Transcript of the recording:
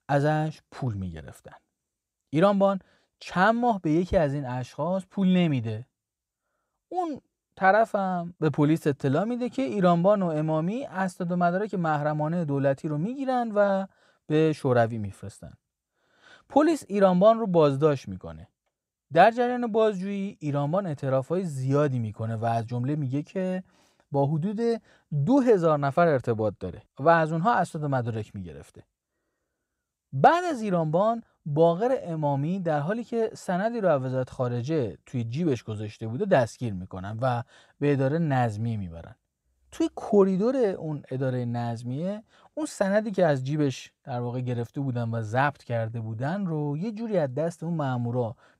ازش پول میگرفتن ایرانبان چند ماه به یکی از این اشخاص پول نمیده اون طرفم به پلیس اطلاع میده که ایرانبان و امامی اسناد و مدارک محرمانه دولتی رو میگیرن و به شوروی میفرستن پلیس ایرانبان رو بازداشت میکنه در جریان بازجویی ایرانبان اعترافهای زیادی میکنه و از جمله میگه که با حدود دو هزار نفر ارتباط داره و از اونها اسناد و مدارک میگرفته بعد از ایرانبان باغر امامی در حالی که سندی رو از وزارت خارجه توی جیبش گذاشته بوده دستگیر میکنن و به اداره نظمی میبرن توی کریدور اون اداره نظمیه اون سندی که از جیبش در واقع گرفته بودن و ضبط کرده بودن رو یه جوری از دست اون مامورا